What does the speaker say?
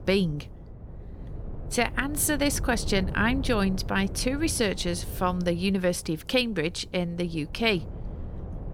being? To answer this question, I'm joined by two researchers from the University of Cambridge in the UK